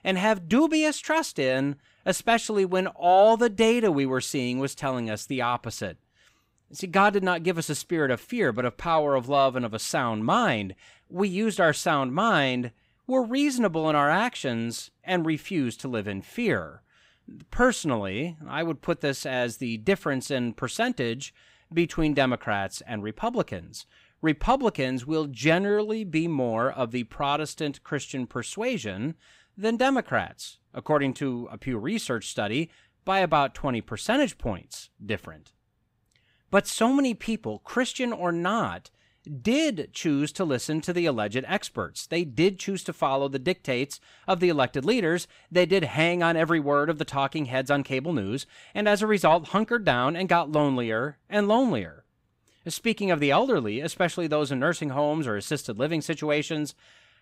and have dubious trust in, especially when all the data we were seeing was telling us the opposite. See, God did not give us a spirit of fear, but of power, of love, and of a sound mind. We used our sound mind were reasonable in our actions and refused to live in fear. Personally, I would put this as the difference in percentage between Democrats and Republicans. Republicans will generally be more of the Protestant Christian persuasion than Democrats, according to a Pew research study, by about 20 percentage points different. But so many people, Christian or not, did choose to listen to the alleged experts. They did choose to follow the dictates of the elected leaders. They did hang on every word of the talking heads on cable news, and as a result, hunkered down and got lonelier and lonelier. Speaking of the elderly, especially those in nursing homes or assisted living situations,